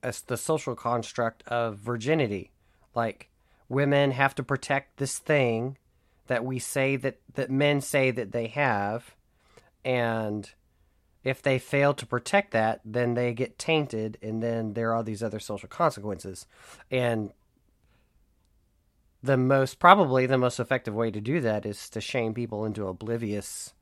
the social construct of virginity like women have to protect this thing that we say that that men say that they have and if they fail to protect that then they get tainted and then there are these other social consequences and the most probably the most effective way to do that is to shame people into oblivious